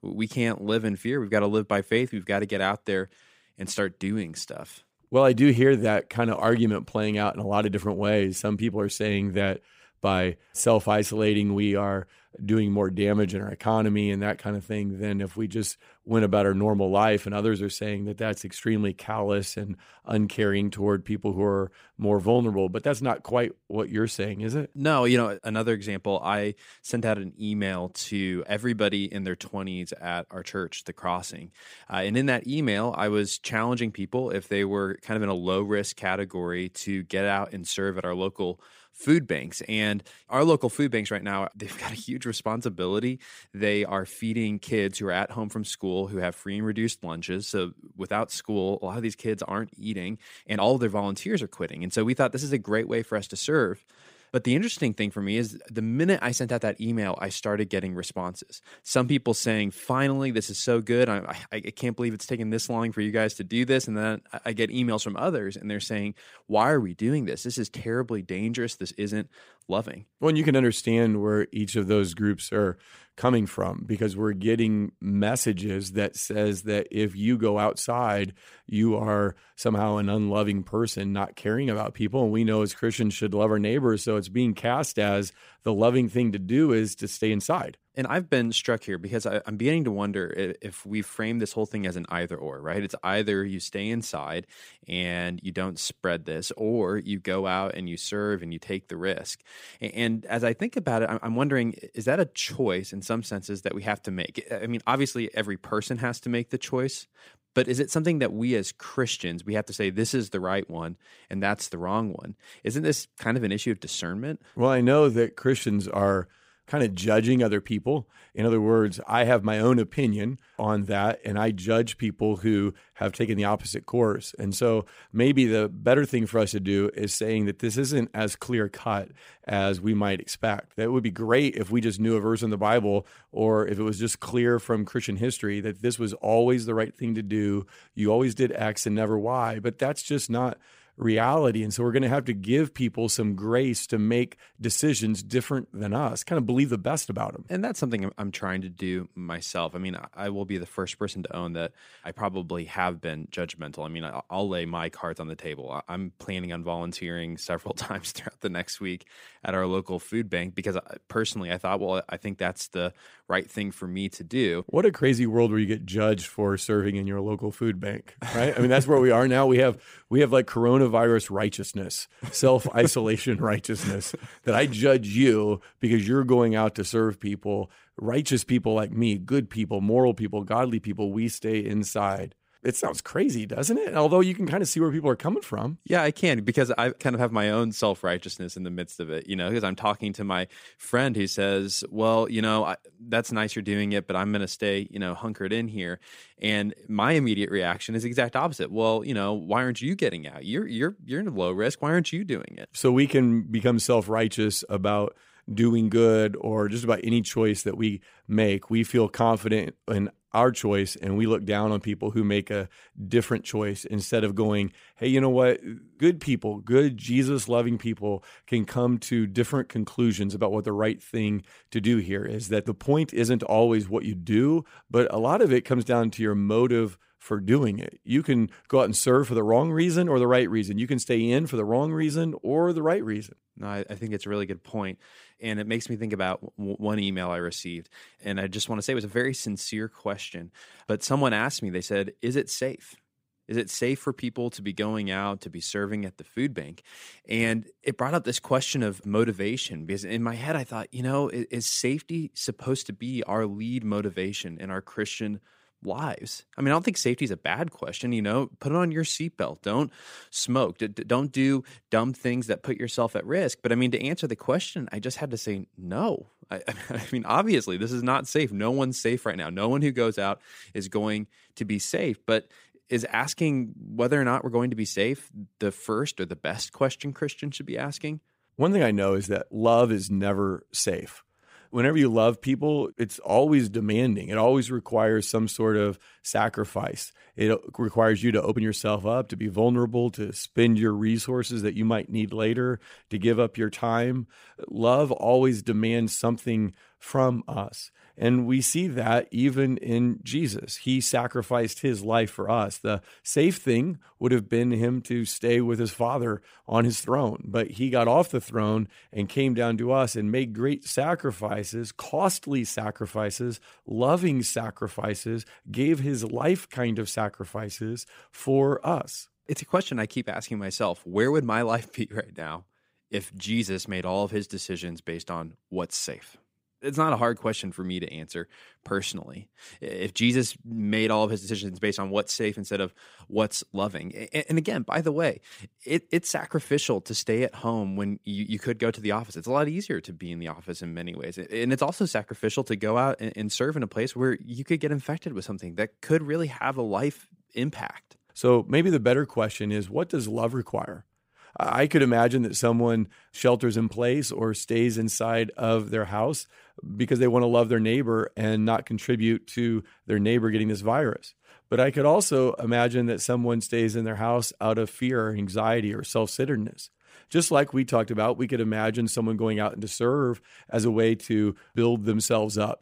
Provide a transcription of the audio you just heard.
we can't live in fear. We've got to live by faith. We've got to get out there and start doing stuff. Well, I do hear that kind of argument playing out in a lot of different ways. Some people are saying that by self-isolating we are doing more damage in our economy and that kind of thing than if we just went about our normal life and others are saying that that's extremely callous and uncaring toward people who are more vulnerable but that's not quite what you're saying is it no you know another example i sent out an email to everybody in their 20s at our church the crossing uh, and in that email i was challenging people if they were kind of in a low risk category to get out and serve at our local Food banks and our local food banks, right now, they've got a huge responsibility. They are feeding kids who are at home from school who have free and reduced lunches. So, without school, a lot of these kids aren't eating, and all their volunteers are quitting. And so, we thought this is a great way for us to serve. But the interesting thing for me is the minute I sent out that email, I started getting responses. Some people saying, finally, this is so good. I, I, I can't believe it's taken this long for you guys to do this. And then I get emails from others and they're saying, why are we doing this? This is terribly dangerous. This isn't. Loving. Well, and you can understand where each of those groups are coming from because we're getting messages that says that if you go outside, you are somehow an unloving person not caring about people. And we know as Christians should love our neighbors. So it's being cast as the loving thing to do is to stay inside and i've been struck here because I, i'm beginning to wonder if we frame this whole thing as an either or right it's either you stay inside and you don't spread this or you go out and you serve and you take the risk and as i think about it i'm wondering is that a choice in some senses that we have to make i mean obviously every person has to make the choice but is it something that we as christians we have to say this is the right one and that's the wrong one isn't this kind of an issue of discernment well i know that christians are Kind of judging other people. In other words, I have my own opinion on that and I judge people who have taken the opposite course. And so maybe the better thing for us to do is saying that this isn't as clear cut as we might expect. That it would be great if we just knew a verse in the Bible or if it was just clear from Christian history that this was always the right thing to do. You always did X and never Y, but that's just not. Reality. And so we're going to have to give people some grace to make decisions different than us, kind of believe the best about them. And that's something I'm trying to do myself. I mean, I will be the first person to own that I probably have been judgmental. I mean, I'll lay my cards on the table. I'm planning on volunteering several times throughout the next week at our local food bank because personally, I thought, well, I think that's the right thing for me to do. What a crazy world where you get judged for serving in your local food bank, right? I mean, that's where we are now. We have, we have like coronavirus. Virus righteousness, self isolation righteousness, that I judge you because you're going out to serve people, righteous people like me, good people, moral people, godly people, we stay inside. It sounds crazy, doesn't it? Although you can kind of see where people are coming from. Yeah, I can because I kind of have my own self righteousness in the midst of it, you know. Because I'm talking to my friend who says, "Well, you know, that's nice you're doing it, but I'm going to stay, you know, hunkered in here." And my immediate reaction is the exact opposite. Well, you know, why aren't you getting out? You're you're you're in a low risk. Why aren't you doing it? So we can become self righteous about doing good, or just about any choice that we make. We feel confident and. Our choice, and we look down on people who make a different choice instead of going, hey, you know what? Good people, good Jesus loving people can come to different conclusions about what the right thing to do here is. That the point isn't always what you do, but a lot of it comes down to your motive. For doing it, you can go out and serve for the wrong reason or the right reason. You can stay in for the wrong reason or the right reason. No, I, I think it's a really good point, and it makes me think about w- one email I received. And I just want to say it was a very sincere question. But someone asked me. They said, "Is it safe? Is it safe for people to be going out to be serving at the food bank?" And it brought up this question of motivation. Because in my head, I thought, you know, is, is safety supposed to be our lead motivation in our Christian? lives i mean i don't think safety is a bad question you know put it on your seatbelt don't smoke D- don't do dumb things that put yourself at risk but i mean to answer the question i just had to say no I, I mean obviously this is not safe no one's safe right now no one who goes out is going to be safe but is asking whether or not we're going to be safe the first or the best question christian should be asking one thing i know is that love is never safe Whenever you love people, it's always demanding. It always requires some sort of sacrifice. It requires you to open yourself up, to be vulnerable, to spend your resources that you might need later, to give up your time. Love always demands something. From us. And we see that even in Jesus. He sacrificed his life for us. The safe thing would have been him to stay with his father on his throne. But he got off the throne and came down to us and made great sacrifices, costly sacrifices, loving sacrifices, gave his life kind of sacrifices for us. It's a question I keep asking myself where would my life be right now if Jesus made all of his decisions based on what's safe? It's not a hard question for me to answer personally. If Jesus made all of his decisions based on what's safe instead of what's loving, and again, by the way, it's sacrificial to stay at home when you could go to the office. It's a lot easier to be in the office in many ways. And it's also sacrificial to go out and serve in a place where you could get infected with something that could really have a life impact. So maybe the better question is what does love require? i could imagine that someone shelters in place or stays inside of their house because they want to love their neighbor and not contribute to their neighbor getting this virus but i could also imagine that someone stays in their house out of fear or anxiety or self-centeredness just like we talked about, we could imagine someone going out and to serve as a way to build themselves up,